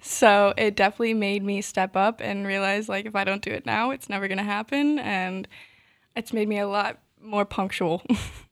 So it definitely made me step up and realize like if I don't do it now, it's never gonna happen. And it's made me a lot more punctual.